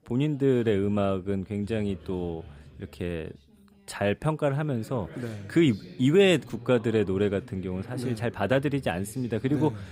본인들의 음악은 굉장히 또 이렇게, 잘 평가를 하면서 네. 그 이외의 국가들의 노래 같은 경우는 사실 네. 잘 받아들이지 않습니다. 그리고